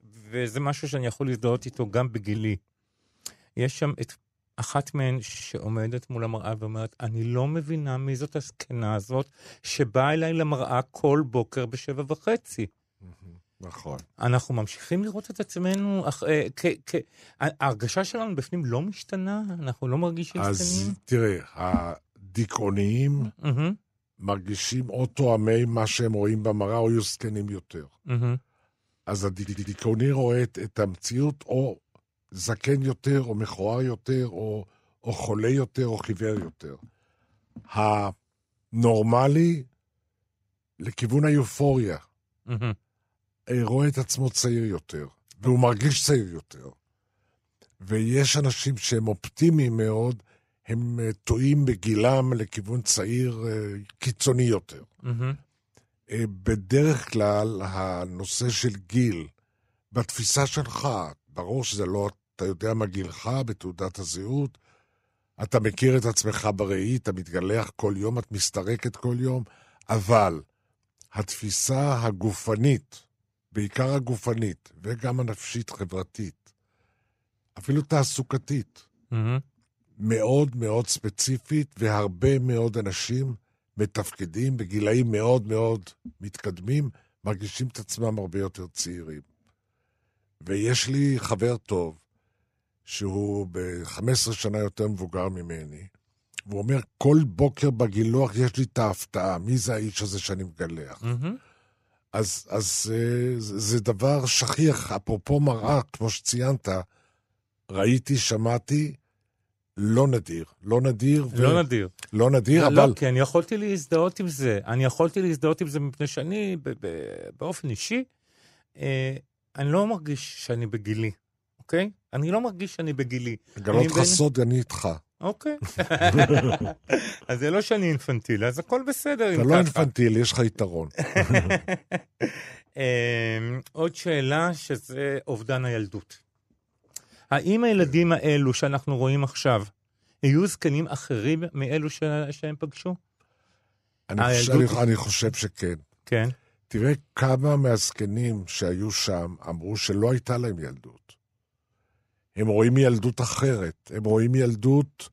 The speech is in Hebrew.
וזה משהו שאני יכול להזדהות איתו גם בגילי. יש שם את אחת מהן שעומדת מול המראה ואומרת, אני לא מבינה מי זאת הזקנה הזאת שבאה אליי למראה כל בוקר בשבע וחצי. נכון. אנחנו ממשיכים לראות את עצמנו, ההרגשה שלנו בפנים לא משתנה, אנחנו לא מרגישים זקנים. אז תראה, הדיכאונים... מרגישים או תואמים מה שהם רואים במראה, או יהיו זקנים יותר. Mm-hmm. אז הדיכאוני רואה את המציאות או זקן יותר, או מכוער יותר, או, או חולה יותר, או חיוור יותר. הנורמלי, לכיוון האופוריה, mm-hmm. רואה את עצמו צעיר יותר, והוא מרגיש צעיר יותר. ויש אנשים שהם אופטימיים מאוד, הם uh, טועים בגילם לכיוון צעיר uh, קיצוני יותר. Mm-hmm. Uh, בדרך כלל, הנושא של גיל, בתפיסה שלך, ברור שזה לא, אתה יודע מה גילך בתעודת הזהות, אתה מכיר את עצמך בראי, אתה מתגלח כל יום, את מסתרקת כל יום, אבל התפיסה הגופנית, בעיקר הגופנית וגם הנפשית-חברתית, אפילו תעסוקתית, mm-hmm. מאוד מאוד ספציפית, והרבה מאוד אנשים מתפקדים בגילאים מאוד מאוד מתקדמים, מרגישים את עצמם הרבה יותר צעירים. ויש לי חבר טוב, שהוא ב-15 שנה יותר מבוגר ממני, והוא אומר, כל בוקר בגילוח יש לי את ההפתעה, מי זה האיש הזה שאני מגלח? Mm-hmm. אז, אז זה, זה דבר שכיח. אפרופו מראה, כמו שציינת, ראיתי, שמעתי, לא נדיר לא נדיר, ו... לא נדיר, לא נדיר. לא נדיר, לא נדיר, אבל... לא, כי אני יכולתי להזדהות עם זה. אני יכולתי להזדהות עם זה מפני שאני, ב- ב- באופן אישי, אה, אני לא מרגיש שאני בגילי, אוקיי? אני לא מרגיש שאני בגילי. לגלות לך בין... סוד, אני איתך. אוקיי. אז זה לא שאני אינפנטיל, אז הכל בסדר. אתה לא כך. אינפנטיל, יש לך יתרון. עוד שאלה, שזה אובדן הילדות. האם הילדים האלו שאנחנו רואים עכשיו, היו זקנים אחרים מאלו ש... שהם פגשו? אני, הילדות... ש... אני חושב שכן. כן? תראה כמה מהזקנים שהיו שם אמרו שלא הייתה להם ילדות. הם רואים ילדות אחרת. הם רואים ילדות